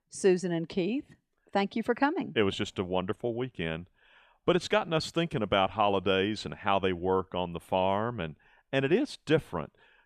Susan, and Keith, thank you for coming. It was just a wonderful weekend, but it's gotten us thinking about holidays and how they work on the farm, and and it is different